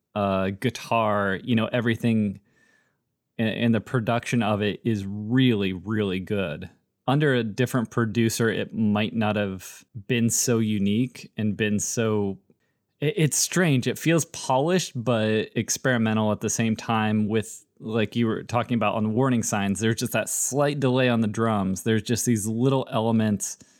uh, guitar, you know, everything and the production of it is really, really good. Under a different producer, it might not have been so unique and been so. It, it's strange. It feels polished, but experimental at the same time with, like you were talking about on the warning signs. There's just that slight delay on the drums. There's just these little elements